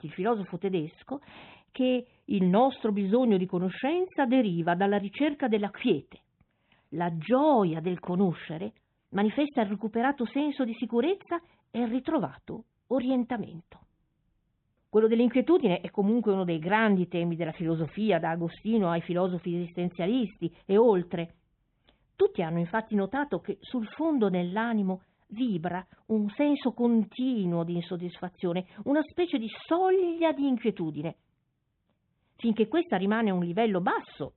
il filosofo tedesco che il nostro bisogno di conoscenza deriva dalla ricerca della quiete. La gioia del conoscere manifesta il recuperato senso di sicurezza e il ritrovato orientamento. Quello dell'inquietudine è comunque uno dei grandi temi della filosofia, da Agostino ai filosofi esistenzialisti e oltre. Tutti hanno infatti notato che sul fondo dell'animo vibra un senso continuo di insoddisfazione, una specie di soglia di inquietudine, finché questa rimane a un livello basso